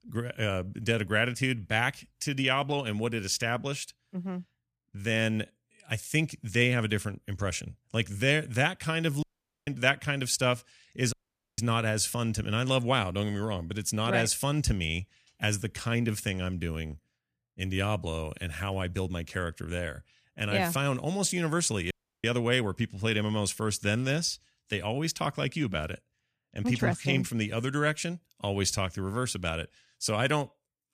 gra- uh, debt of gratitude back to Diablo and what it established. Mm-hmm then i think they have a different impression like that kind of loot grind that kind of stuff is always not as fun to me and i love wow don't get me wrong but it's not right. as fun to me as the kind of thing i'm doing in diablo and how i build my character there and yeah. i found almost universally the other way where people played mmos first then this they always talk like you about it and people who came from the other direction always talk the reverse about it so i don't